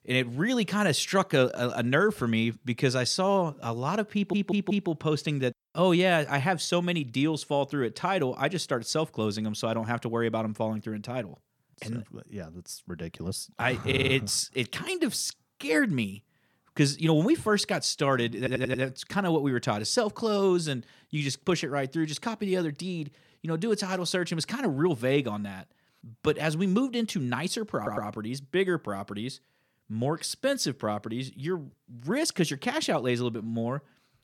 and it really kind of struck a, a, a nerve for me because I saw a lot of people posting that, oh yeah, I have so many deals fall through at title. I just start self closing them so I don't have to worry about them falling through in title. So, yeah, that's ridiculous. I it's it kind of scared me because you know when we first got started, that's kind of what we were taught: is self close and you just push it right through, just copy the other deed. You know, do a title search and it was kind of real vague on that. But as we moved into nicer properties, bigger properties, more expensive properties, your risk because your cash outlays a little bit more.